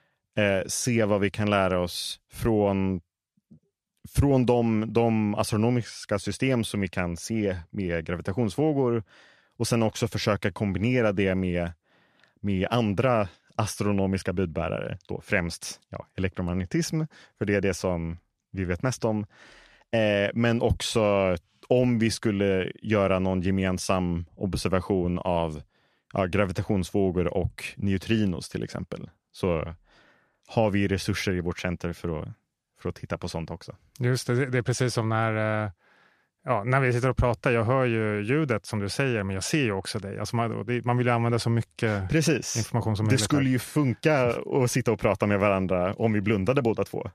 se vad vi kan lära oss från, från de, de astronomiska system som vi kan se med gravitationsvågor. Och sen också försöka kombinera det med, med andra astronomiska budbärare. Då, främst ja, elektromagnetism, för det är det som vi vet mest om. Eh, men också om vi skulle göra någon gemensam observation av Ja, gravitationsvågor och neutrinos till exempel. Så har vi resurser i vårt center för att, för att titta på sånt också. Just det, det är precis som när, ja, när vi sitter och pratar. Jag hör ju ljudet som du säger, men jag ser ju också dig. Alltså man, man vill ju använda så mycket precis. information som möjligt. det skulle ju funka att sitta och prata med varandra om vi blundade båda två. Ja.